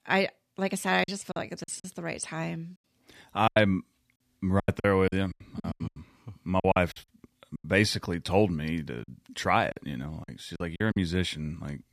I, like I said, I just feel like this is the right time. I'm right there with you. Mm-hmm. Um, my wife basically told me to try it, you know, like she's like, You're a musician. Like,